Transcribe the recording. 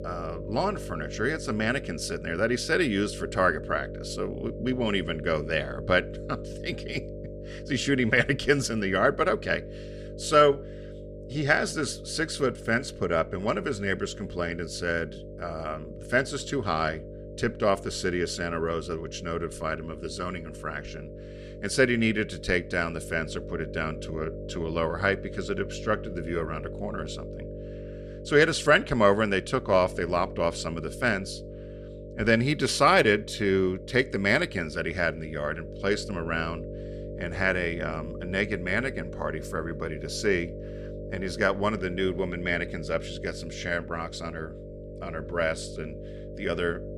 uh, lawn furniture he had some mannequin sitting there that he said he used for target practice so we, we won't even go there but i'm thinking is he shooting mannequins in the yard but okay so he has this six foot fence put up and one of his neighbors complained and said um, the fence is too high tipped off the city of santa rosa which notified him of the zoning infraction and said he needed to take down the fence or put it down to a to a lower height because it obstructed the view around a corner or something so he had his friend come over and they took off they lopped off some of the fence and then he decided to take the mannequins that he had in the yard and place them around and had a um a naked mannequin party for everybody to see and he's got one of the nude woman mannequins up she's got some sham rocks on her on her breasts and the other